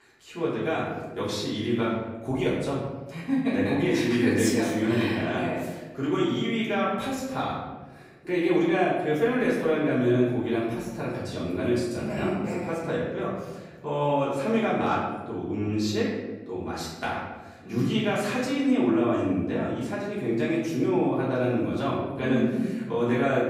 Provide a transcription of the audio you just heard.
키워드가 역시 1위가 고기였죠. 네, 고기의 질이 그렇죠. 굉장히 중요하니까. 네. 그리고 2위가 파스타. 그러니까 이게 우리가 그 패밀리 레스토랑 가면은 고기랑 파스타랑 같이 연관을 짓잖아요. 네. 그래서 네. 파스타였고요. 어 3위가 맛, 또 음식, 또 맛있다. 6위가 음. 사진이 올라와 있는데요. 이 사진이 굉장히 중요하다는 라 거죠. 그러니까는 음. 어, 내가